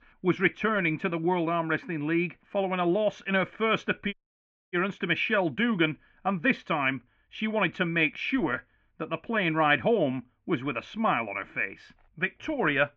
was returning to the World Arm Wrestling League following a loss in her first appearance to Michelle Dugan, and this time she wanted to make sure that the plane ride home was with a smile on her face. Victoria